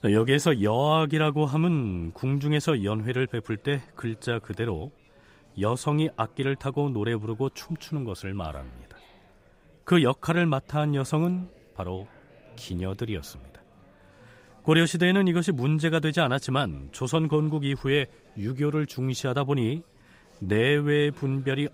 여기에서 여악이라고 함은 궁중에서 연회를 베풀 때 글자 그대로 여성이 악기를 타고 노래 부르고 춤추는 것을 말합니다. 그 역할을 맡아한 여성은 바로 기녀들이었습니다. 고려시대에는 이것이 문제가 되지 않았지만 조선 건국 이후에 유교를 중시하다 보니 내외의 분별이